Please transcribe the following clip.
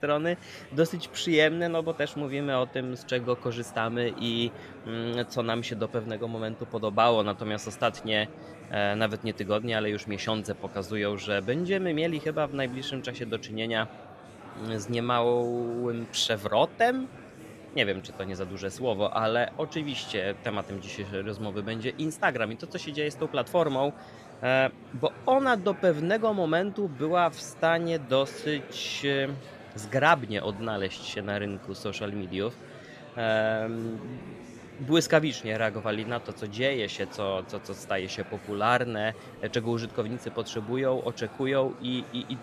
dosyć przyjemne, no bo też mówimy o tym, z czego korzystamy i co nam się do pewnego momentu podobało. Natomiast ostatnie, nawet nie tygodnie, ale już miesiące pokazują, że będziemy mieli chyba w najbliższym czasie do czynienia z niemałym przewrotem. Nie wiem, czy to nie za duże słowo, ale oczywiście tematem dzisiejszej rozmowy będzie Instagram i to, co się dzieje z tą platformą, bo ona do pewnego momentu była w stanie dosyć zgrabnie odnaleźć się na rynku social mediów. Błyskawicznie reagowali na to, co dzieje się, co, co, co staje się popularne, czego użytkownicy potrzebują, oczekują i, i, i